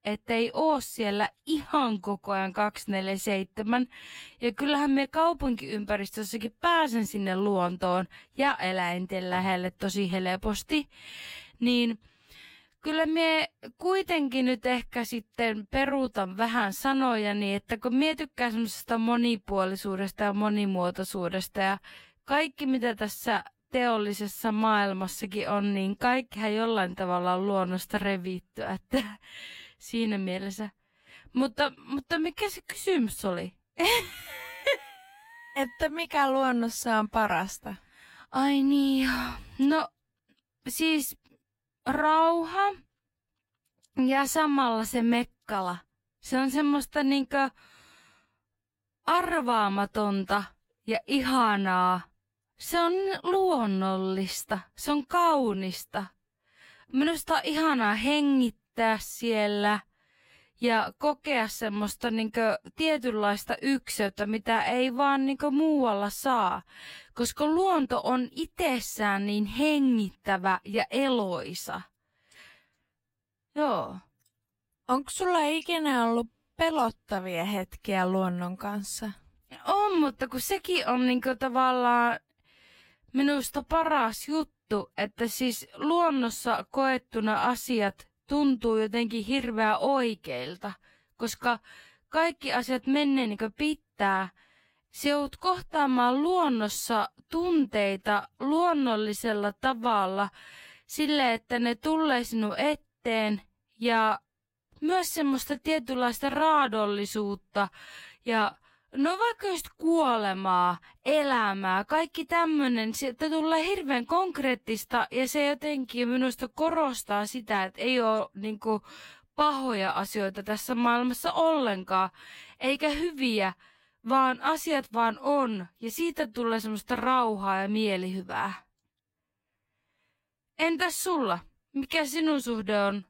että ei siellä ihan koko ajan 247. Ja kyllähän me kaupunkiympäristössäkin pääsen sinne luontoon ja eläinten lähelle tosi helposti, niin... Kyllä me kuitenkin nyt ehkä sitten peruutan vähän sanoja, niin että kun mietitkään semmoisesta monipuolisuudesta ja monimuotoisuudesta ja kaikki mitä tässä teollisessa maailmassakin on, niin kaikkihan jollain tavalla on luonnosta reviittyä että siinä mielessä. Mutta, mutta mikä se kysymys oli? Että mikä luonnossa on parasta? Ai niin, joo. no siis rauha ja samalla se mekkala. Se on semmoista niinku arvaamatonta ja ihanaa. Se on luonnollista, se on kaunista. Minusta on ihanaa hengittää siellä ja kokea semmoista niinku tietynlaista yksilötä, mitä ei vaan niinku muualla saa, koska luonto on itsessään niin hengittävä ja eloisa. Joo. Onko sulla ikinä ollut pelottavia hetkiä luonnon kanssa? On, mutta kun sekin on niin tavallaan minusta paras juttu, että siis luonnossa koettuna asiat tuntuu jotenkin hirveän oikeilta, koska kaikki asiat menneen niin pitää. Se joudut kohtaamaan luonnossa tunteita luonnollisella tavalla sille, että ne tulee sinun eteen ja myös semmoista tietynlaista raadollisuutta ja no vaikka just kuolemaa, elämää, kaikki tämmöinen, se tulee hirveän konkreettista ja se jotenkin minusta korostaa sitä, että ei ole niin kuin pahoja asioita tässä maailmassa ollenkaan eikä hyviä vaan asiat vaan on ja siitä tulee semmoista rauhaa ja mielihyvää. Entä sulla? Mikä sinun suhde on